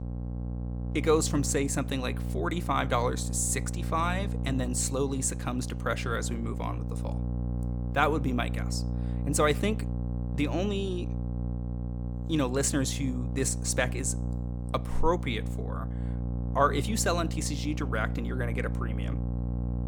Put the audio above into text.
it goes from, say, something like $45 to 65, and then slowly succumbs to pressure as we move on with the fall. That would be my guess. And so I think the only you know, listeners who this spec is appropriate for are if you sell on tcg direct and you're going to get a premium